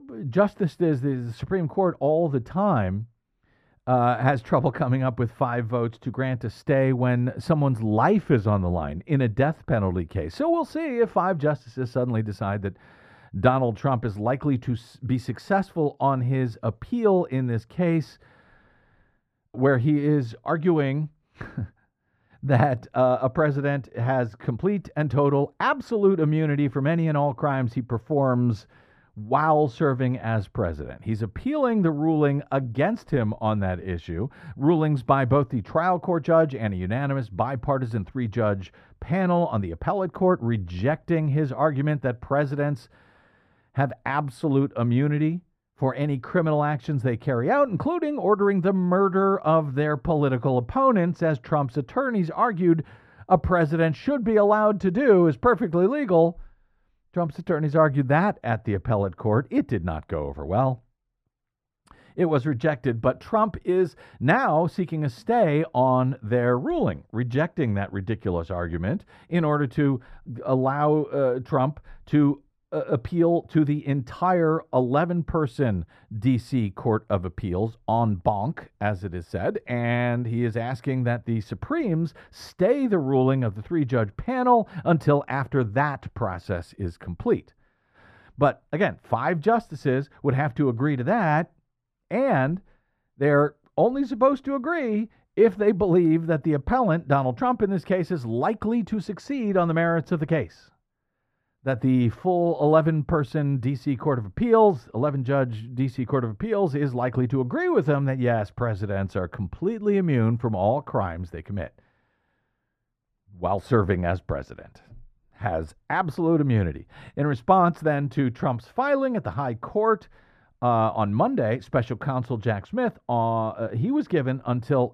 justice is, is the Supreme Court all the time uh, has trouble coming up with five votes to grant a stay when someone's life is on the line in a death penalty case. So we'll see if five justices suddenly decide that. Donald Trump is likely to be successful on his appeal in this case, where he is arguing that uh, a president has complete and total absolute immunity from any and all crimes he performs while serving as president. He's appealing the ruling against him on that issue. Rulings by both the trial court judge and a unanimous bipartisan three judge panel on the appellate court rejecting his argument that presidents. Have absolute immunity for any criminal actions they carry out, including ordering the murder of their political opponents, as Trump's attorneys argued a president should be allowed to do, is perfectly legal. Trump's attorneys argued that at the appellate court. It did not go over well. It was rejected, but Trump is now seeking a stay on their ruling, rejecting that ridiculous argument in order to allow uh, Trump to. Appeal to the entire 11 person DC Court of Appeals on bonk, as it is said, and he is asking that the Supremes stay the ruling of the three judge panel until after that process is complete. But again, five justices would have to agree to that, and they're only supposed to agree if they believe that the appellant, Donald Trump, in this case is likely to succeed on the merits of the case that the full 11-person DC Court of Appeals, 11 judge DC Court of Appeals is likely to agree with him that yes, presidents are completely immune from all crimes they commit while serving as president has absolute immunity. In response then to Trump's filing at the high court uh, on monday, special counsel jack smith, uh, uh, he was given until